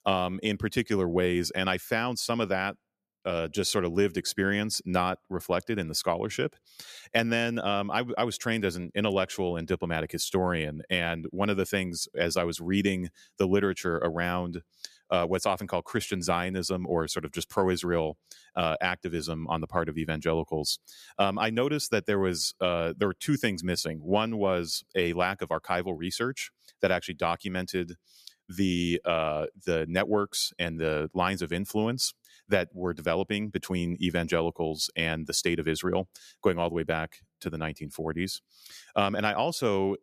um, in particular ways, and I found some of that uh, just sort of lived experience not reflected in the scholarship. And then um, I, w- I was trained as an intellectual and diplomatic historian, and one of the things as I was reading the literature around. Uh, what's often called Christian Zionism, or sort of just pro-Israel uh, activism on the part of evangelicals, um, I noticed that there was uh, there were two things missing. One was a lack of archival research that actually documented the uh, the networks and the lines of influence that were developing between evangelicals and the state of Israel, going all the way back to the 1940s. Um, and I also